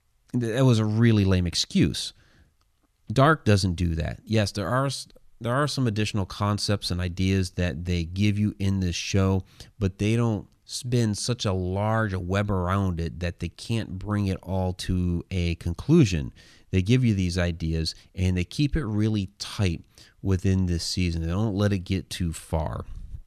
that was a really lame excuse dark doesn't do that yes there are there are some additional concepts and ideas that they give you in this show but they don't spin such a large web around it that they can't bring it all to a conclusion they give you these ideas and they keep it really tight within this season they don't let it get too far